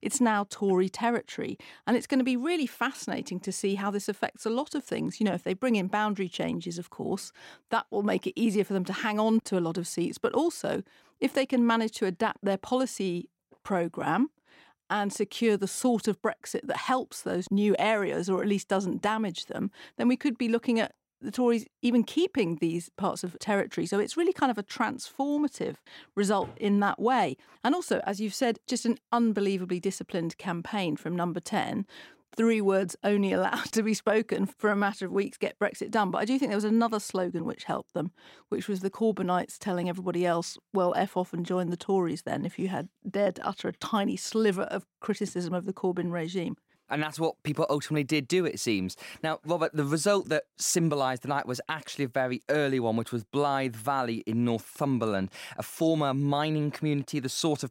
it's now Tory territory. And it's going to be really fascinating to see how this affects a lot of things. You know, if they bring in boundary changes, of course, that will make it easier for them to hang on to a lot of seats. But also, if they can manage to adapt their policy. Programme and secure the sort of Brexit that helps those new areas or at least doesn't damage them, then we could be looking at the Tories even keeping these parts of territory. So it's really kind of a transformative result in that way. And also, as you've said, just an unbelievably disciplined campaign from Number 10 three words only allowed to be spoken for a matter of weeks get brexit done but i do think there was another slogan which helped them which was the corbynites telling everybody else well f off and join the tories then if you had dared to utter a tiny sliver of criticism of the corbyn regime and that's what people ultimately did do, it seems. Now, Robert, the result that symbolised the night was actually a very early one, which was Blythe Valley in Northumberland, a former mining community, the sort